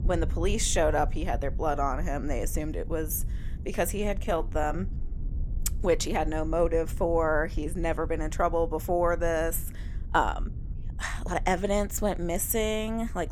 when the police showed up he had their blood on him they assumed it was because he had killed them which he had no motive for he's never been in trouble before this um, a lot of evidence went missing